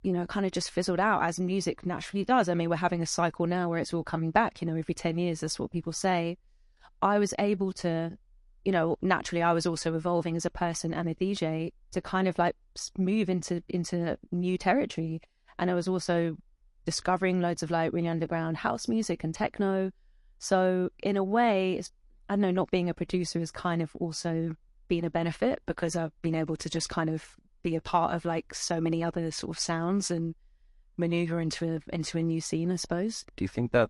you know kind of just fizzled out as music naturally does I mean we're having a cycle now where it's all coming back you know every 10 years that's what people say I was able to you know naturally I was also evolving as a person and a DJ to kind of like move into into new territory and I was also discovering loads of like really underground house music and techno so in a way it's, I don't know not being a producer has kind of also been a benefit because I've been able to just kind of be a part of like so many other sort of sounds and maneuver into a, into a new scene, I suppose. Do you think